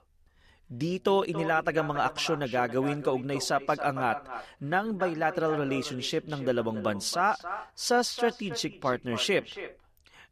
Dito, inilatag ang mga aksyon na gagawin kaugnay sa pag-angat ng bilateral relationship ng dalawang bansa sa strategic partnership.